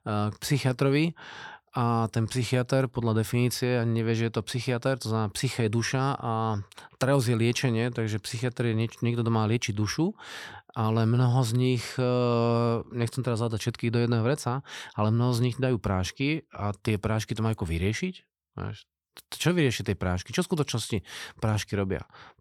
k psychiatrovi, a ten psychiatr podľa definície, ani nevie, že je to psychiatr, to znamená psyché duša a treoz je liečenie, takže psychiatr je nieč, niekto, kto má liečiť dušu, ale mnoho z nich, nechcem teraz zadať všetky do jedného vreca, ale mnoho z nich dajú prášky a tie prášky to majú ako vyriešiť. Čo vyrieši tie prášky? Čo v skutočnosti prášky robia?